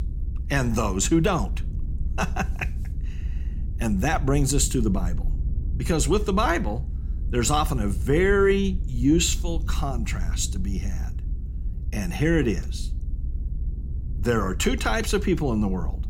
and those who don't. and that brings us to the Bible. Because with the Bible, there's often a very useful contrast to be had. And here it is there are two types of people in the world